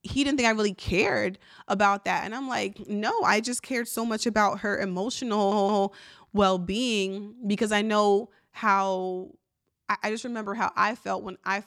he didn't think i really cared about that and i'm like no i just cared so much about her emotional well-being because i know how i, I just remember how i felt when i